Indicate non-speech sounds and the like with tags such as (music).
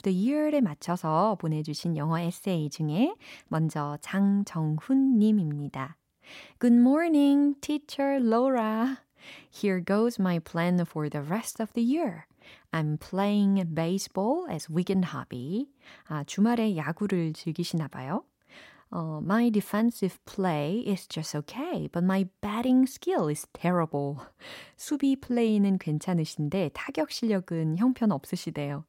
the year에 맞춰서 보내주신 영어 에세이 중에 먼저 장정훈 님입니다. Good morning, teacher Laura. Here goes my plan for the rest of the year. I'm playing baseball as weekend hobby. 아, 주말에 야구를 즐기시나 봐요? Uh, My defensive play is just okay, but my batting skill is terrible. (laughs) 수비 플레이는 괜찮으신데 타격 실력은 형편없으시대요.